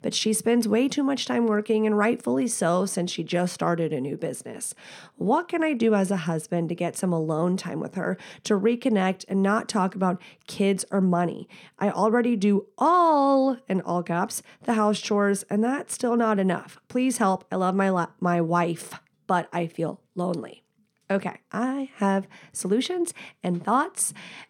but she spends way too much time working and rightfully so since she just started a new business what can i do as a husband to get some alone time with her to reconnect and not talk about kids or money i already do all and all gaps the house chores and that's still not enough please help i love my, my wife but i feel lonely okay i have solutions and thoughts